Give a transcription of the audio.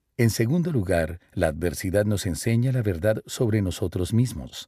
En segundo lugar, la adversidad nos enseña la verdad sobre nosotros mismos.